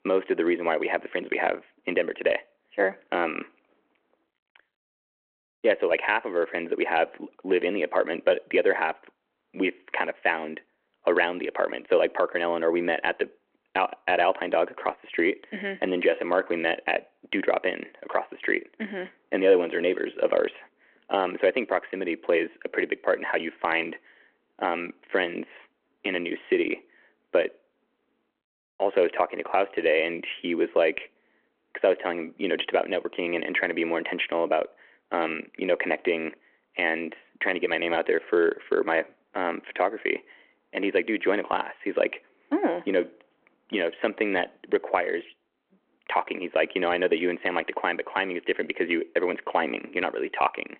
most of the reason why we have the friends we have in denver today sure um, yeah so like half of our friends that we have live in the apartment but the other half we've kind of found around the apartment so like parker and eleanor we met at the at alpine dog across the street mm-hmm. and then jess and mark we met at dewdrop inn across the street mm-hmm. and the yeah. other ones are neighbors of ours um, so i think proximity plays a pretty big part in how you find um, friends in a new city, but also I was talking to Klaus today, and he was like, "Because I was telling him, you know, just about networking and, and trying to be more intentional about, um, you know, connecting and trying to get my name out there for for my um, photography." And he's like, "Dude, join a class." He's like, oh. "You know, you know, something that requires." Talking. He's like, you know, I know that you and Sam like to climb, but climbing is different because you everyone's climbing. You're not really talking.